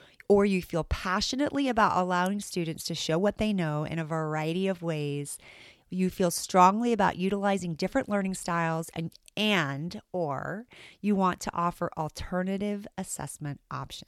or you feel passionately about allowing students to show what they know in a variety of ways. You feel strongly about utilizing different learning styles and, and or you want to offer alternative assessment